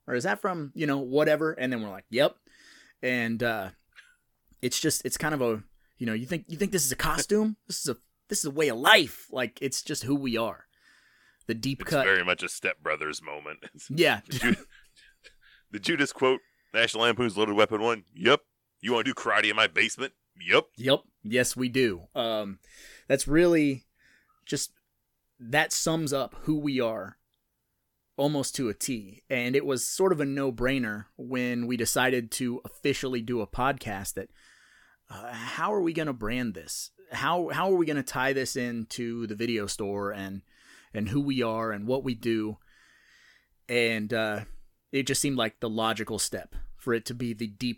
Or is that from, you know, whatever? And then we're like, Yep. And uh, it's just, it's kind of a, you know, you think you think this is a costume? this is a this is a way of life. Like it's just who we are. The deep it's cut. It's very much a stepbrothers moment. yeah. The Judas quote. National Lampoon's Loaded Weapon one. Yep. You want to do karate in my basement? Yep. Yep. Yes, we do. Um, that's really just that sums up who we are, almost to a T. And it was sort of a no brainer when we decided to officially do a podcast that. Uh, how are we gonna brand this? how how are we going to tie this into the video store and and who we are and what we do and uh, it just seemed like the logical step for it to be the